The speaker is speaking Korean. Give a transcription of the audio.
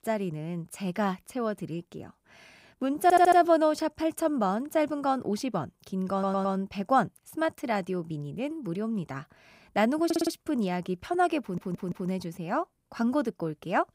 제가 채워드릴게요. 문자번호 샵 8000번, 짧은 건 50원, 긴건 100원, 스마트라디오 미니는 무료입니다. 나누고 싶은 이야기 편하게 보내주세요. 광고 듣고 올게요.